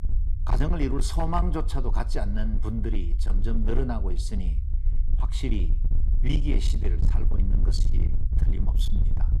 가정을 이룰 소망조차도 갖지 않는 분들이 점점 늘어나고 있으니, 확실히 위기의 시대를 살고 있는 것이 틀림없습니다.